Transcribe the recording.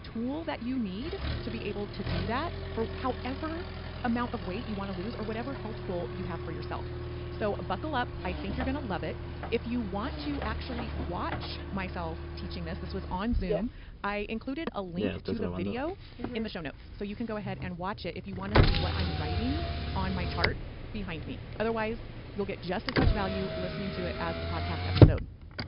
tool that you need to be able to do that for however amount of weight you want to lose or whatever health goal you have for yourself. So, buckle up. I think you're going to love it. If you want to actually watch myself teaching this, this was on Zoom. I included a link to the video in the show notes so you can go ahead and watch it if you want to see what I'm writing on my chart behind me. Otherwise, you'll get just as much value listening to it as a podcast episode.